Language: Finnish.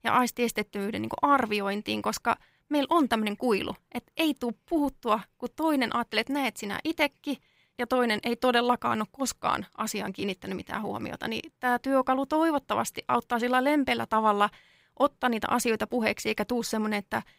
ja aistiestettövyyden niin arviointiin, koska meillä on tämmöinen kuilu, että ei tule puhuttua, kun toinen ajattelee, että näet sinä itsekin ja toinen ei todellakaan ole koskaan asiaan kiinnittänyt mitään huomiota, niin tämä työkalu toivottavasti auttaa sillä lempeällä tavalla ottaa niitä asioita puheeksi eikä tule semmoinen, että